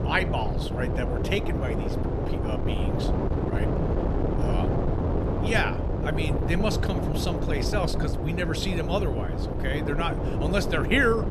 eyeballs, right, that were taken by these p- uh, beings, right? Uh, yeah, I mean, they must come from someplace else because we never see them otherwise. Okay, they're not unless they're here.